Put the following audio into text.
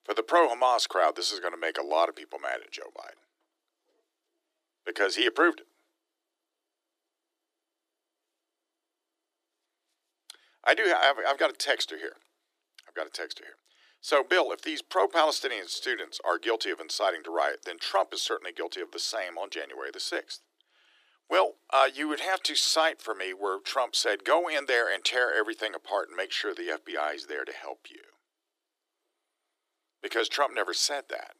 For the pro Hamas crowd, this is going to make a lot of people mad at Joe Biden because he approved it. I do. Have, I've got a texter here. I've got a texter here. So, Bill, if these pro Palestinian students are guilty of inciting to riot, then Trump is certainly guilty of the same on January the sixth. Well, uh, you would have to cite for me where Trump said, "Go in there and tear everything apart, and make sure the FBI is there to help you." Because Trump never said that.